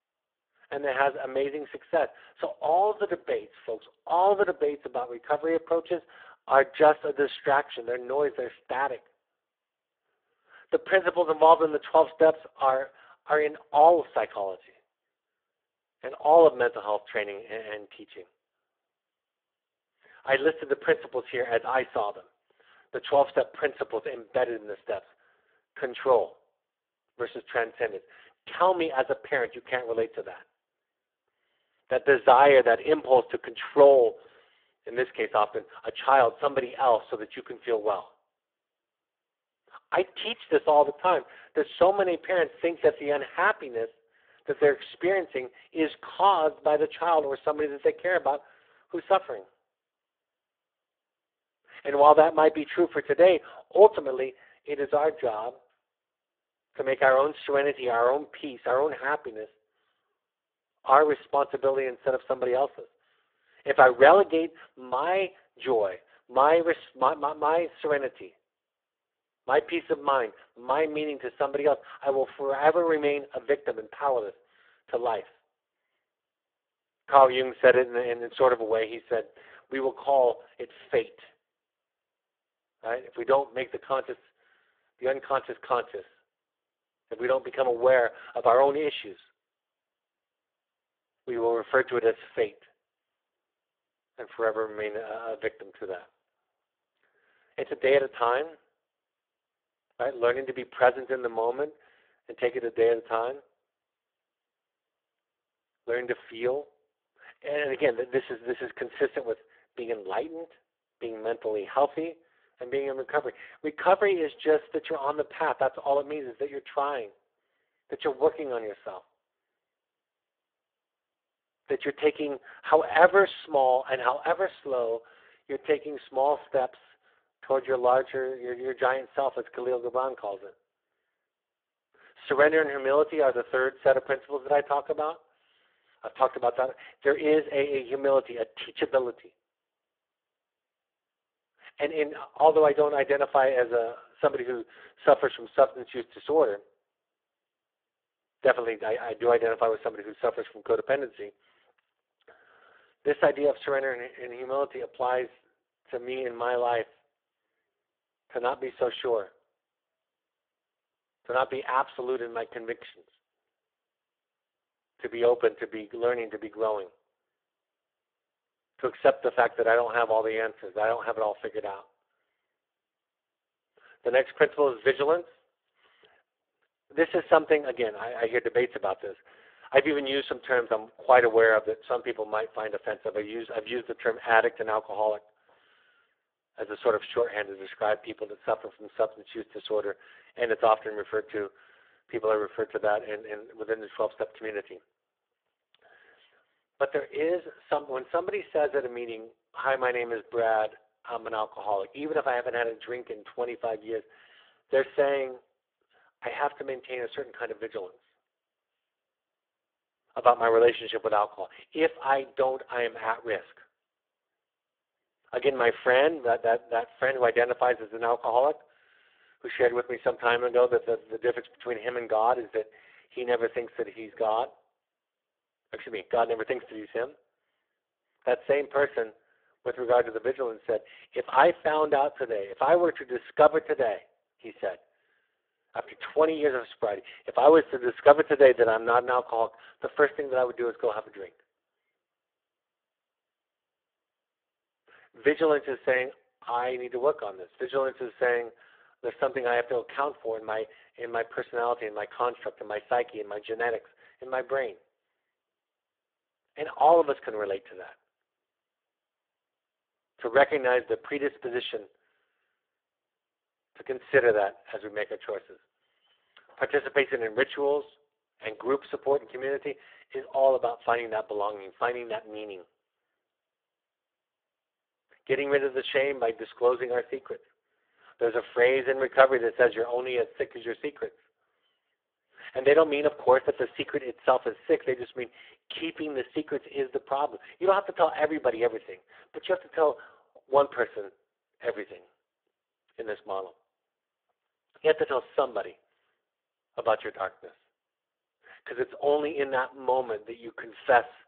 and that has amazing success. So, all of the debates, folks, all the debates about recovery approaches are just a distraction. They're noise, they're static. The principles involved in the 12 steps are, are in all of psychology and all of mental health training and teaching. I listed the principles here as I saw them. The 12 step principles embedded in the steps control versus transcendence. Tell me, as a parent, you can't relate to that. That desire, that impulse to control, in this case, often a child, somebody else, so that you can feel well. I teach this all the time that so many parents think that the unhappiness that they're experiencing is caused by the child or somebody that they care about who's suffering. And while that might be true for today, ultimately it is our job to make our own serenity, our own peace, our own happiness, our responsibility instead of somebody else's. If I relegate my joy, my, res- my, my, my serenity, my peace of mind, my meaning to somebody else, I will forever remain a victim and powerless to life. Carl Jung said it in, in, in sort of a way he said, We will call it fate. Right? If we don't make the conscious, the unconscious conscious, if we don't become aware of our own issues, we will refer to it as fate and forever remain a victim to that. It's a day at a time, right? Learning to be present in the moment and take it a day at a time. Learning to feel. And again, this is this is consistent with being enlightened, being mentally healthy, and being in recovery. Recovery is just that you're on the path. That's all it means, is that you're trying, that you're working on yourself, that you're taking, however small and however slow, you're taking small steps toward your larger, your, your giant self, as Khalil Gibran calls it. Surrender and humility are the third set of principles that I talk about. I've talked about that. There is a, a humility, a teachability and in, although i don't identify as a somebody who suffers from substance use disorder definitely I, I do identify with somebody who suffers from codependency this idea of surrender and humility applies to me in my life to not be so sure to not be absolute in my convictions to be open to be learning to be growing to accept the fact that I don't have all the answers, that I don't have it all figured out. The next principle is vigilance. This is something, again, I, I hear debates about this. I've even used some terms I'm quite aware of that some people might find offensive. I use I've used the term addict and alcoholic as a sort of shorthand to describe people that suffer from substance use disorder. And it's often referred to, people are referred to that in, in within the 12 step community. But there is some, when somebody says at a meeting, Hi, my name is Brad. I'm an alcoholic. Even if I haven't had a drink in 25 years, they're saying, I have to maintain a certain kind of vigilance about my relationship with alcohol. If I don't, I am at risk. Again, my friend, that, that, that friend who identifies as an alcoholic, who shared with me some time ago that the, the difference between him and God is that he never thinks that he's God excuse me god never thinks that he's him that same person with regard to the vigilance said if i found out today if i were to discover today he said after 20 years of sobriety if i was to discover today that i'm not an alcoholic the first thing that i would do is go have a drink vigilance is saying i need to work on this vigilance is saying there's something i have to account for in my in my personality in my construct in my psyche in my genetics in my brain and all of us can relate to that. To recognize the predisposition to consider that as we make our choices. Participation in rituals and group support and community is all about finding that belonging, finding that meaning. Getting rid of the shame by disclosing our secrets. There's a phrase in recovery that says, You're only as sick as your secrets. And they don't mean, of course, that the secret itself is sick, they just mean, keeping the secrets is the problem you don't have to tell everybody everything but you have to tell one person everything in this model you have to tell somebody about your darkness because it's only in that moment that you confess